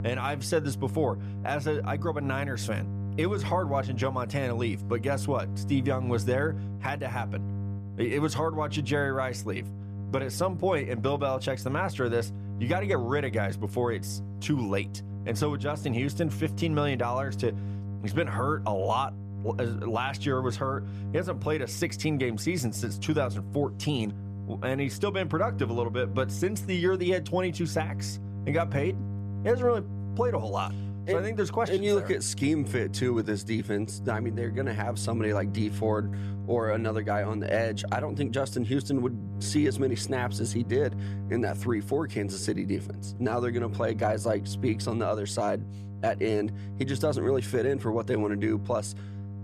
and I've said this before as a, I grew up a Niners fan it was hard watching Joe Montana leave, but guess what? Steve Young was there. Had to happen. It was hard watching Jerry Rice leave, but at some point, and Bill Belichick's the master of this, you got to get rid of guys before it's too late. And so with Justin Houston, fifteen million dollars to, he's been hurt a lot. Last year was hurt. He hasn't played a sixteen game season since two thousand fourteen, and he's still been productive a little bit. But since the year that he had twenty two sacks and got paid, he hasn't really played a whole lot. So and, I think there's questions. And you there. look at scheme fit too with this defense. I mean, they're going to have somebody like D Ford or another guy on the edge. I don't think Justin Houston would see as many snaps as he did in that 3 4 Kansas City defense. Now they're going to play guys like Speaks on the other side at end. He just doesn't really fit in for what they want to do. Plus,